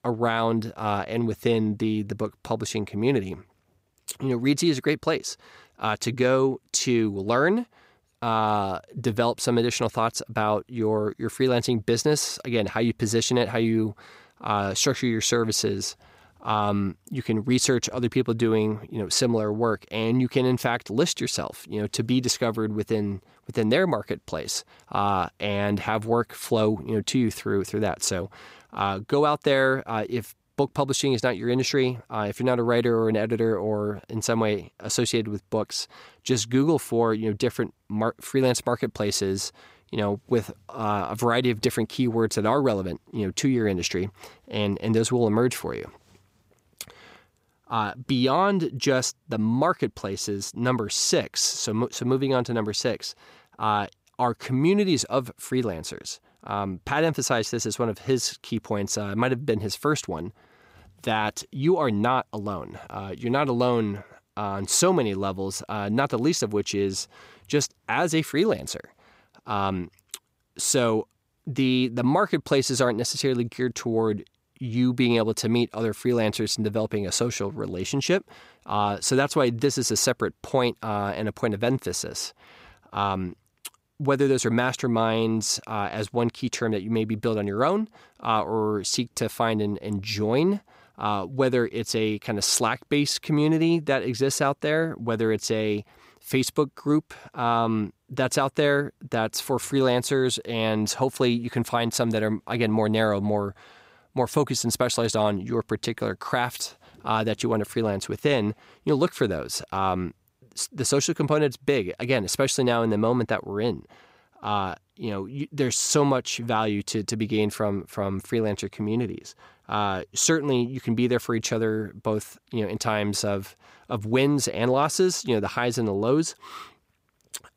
around uh, and within the, the book publishing community, you know, readsy is a great place uh, to go to learn, uh, develop some additional thoughts about your your freelancing business. Again, how you position it, how you uh, structure your services. Um, you can research other people doing you know similar work, and you can in fact list yourself you know to be discovered within within their marketplace uh, and have work flow you know to you through through that. So uh, go out there. Uh, if book publishing is not your industry, uh, if you're not a writer or an editor or in some way associated with books, just Google for you know different mar- freelance marketplaces you know with uh, a variety of different keywords that are relevant you know to your industry, and, and those will emerge for you. Uh, beyond just the marketplaces, number six. So, mo- so moving on to number six, uh, are communities of freelancers. Um, Pat emphasized this as one of his key points. Uh, it might have been his first one that you are not alone. Uh, you're not alone uh, on so many levels. Uh, not the least of which is just as a freelancer. Um, so, the the marketplaces aren't necessarily geared toward. You being able to meet other freelancers and developing a social relationship. Uh, so that's why this is a separate point uh, and a point of emphasis. Um, whether those are masterminds uh, as one key term that you maybe build on your own uh, or seek to find and, and join, uh, whether it's a kind of Slack based community that exists out there, whether it's a Facebook group um, that's out there that's for freelancers, and hopefully you can find some that are, again, more narrow, more more focused and specialized on your particular craft uh, that you want to freelance within, you know, look for those. Um, the social component is big again, especially now in the moment that we're in, uh, you know, you, there's so much value to, to be gained from, from freelancer communities. Uh, certainly you can be there for each other, both, you know, in times of, of wins and losses, you know, the highs and the lows uh,